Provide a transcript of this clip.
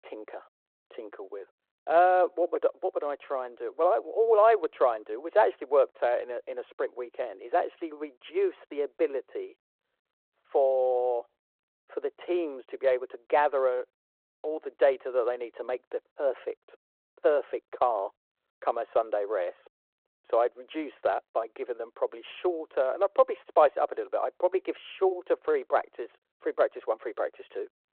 tinker tinker with uh, what, would, what would i try and do well I, all i would try and do which actually worked out in a, in a sprint weekend is actually reduce the ability for for the teams to be able to gather a, all the data that they need to make the perfect, perfect car come a Sunday race, so I'd reduce that by giving them probably shorter, and I'd probably spice it up a little bit. I'd probably give shorter free practice, free practice one, free practice two.